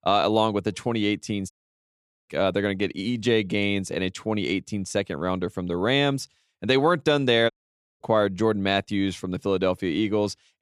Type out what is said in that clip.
uh, along with a 2018 Uh, they're going to get EJ Gaines and a 2018 second rounder from the Rams. And they weren't done there. acquired Jordan Matthews from the Philadelphia Eagles